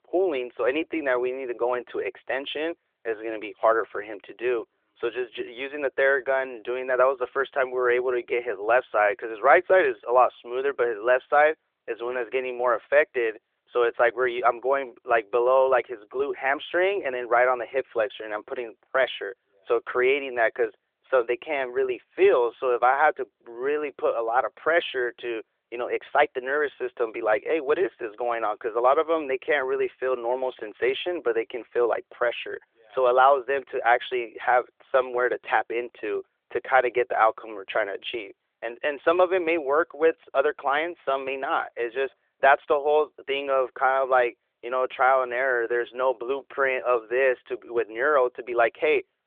pulling. So anything that we need to go into extension is going to be harder for him to do. So just j- using the theragun, doing that. That was the first time we were able to get his left side because his right side is a lot smoother, but his left side is when it's getting more affected. So it's like where you, I'm going like below like his glute hamstring and then right on the hip flexor, and I'm putting pressure, so creating that because so they can't really feel. So if I had to really put a lot of pressure to you know, excite the nervous system. Be like, hey, what is this going on? Because a lot of them, they can't really feel normal sensation, but they can feel like pressure. Yeah. So it allows them to actually have somewhere to tap into to kind of get the outcome we're trying to achieve. And and some of it may work with other clients, some may not. It's just that's the whole thing of kind of like you know, trial and error. There's no blueprint of this to with neuro to be like, hey.